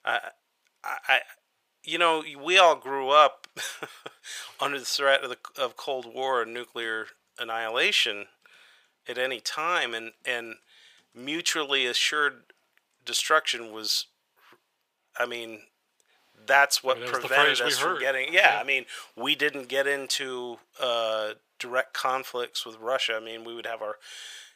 i uh, i you know we all grew up under the threat of the of cold war and nuclear annihilation at any time and and mutually assured destruction was I mean, that's what I mean, that prevented us from heard. getting. Yeah, yeah, I mean, we didn't get into uh, direct conflicts with Russia. I mean, we would have our,